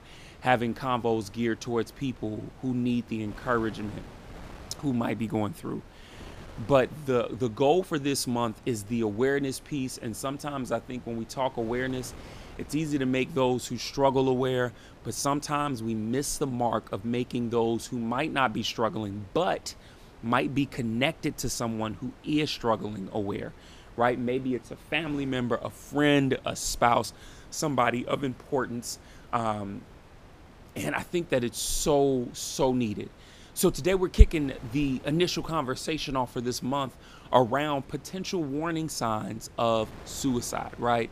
having convo's geared towards people who need the encouragement who might be going through but the the goal for this month is the awareness piece and sometimes i think when we talk awareness it's easy to make those who struggle aware but sometimes we miss the mark of making those who might not be struggling but might be connected to someone who is struggling aware right maybe it's a family member a friend a spouse somebody of importance um, and i think that it's so so needed so today we're kicking the initial conversation off for this month around potential warning signs of suicide